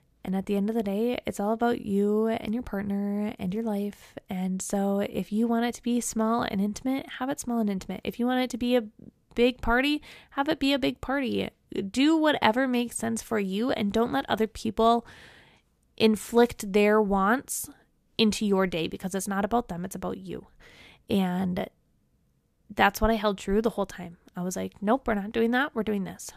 And at the end of the day, it's all about you and your partner and your life. And so, if you want it to be small and intimate, have it small and intimate. If you want it to be a big party, have it be a big party. Do whatever makes sense for you and don't let other people inflict their wants into your day because it's not about them it's about you and that's what I held true the whole time I was like nope we're not doing that we're doing this